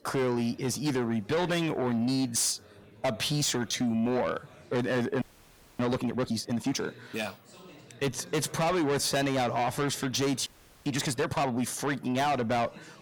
clearly is either rebuilding or needs a piece or two more or and are looking at rookies in the future yeah it's it's probably worth sending out offers for JT just cuz they're probably freaking out about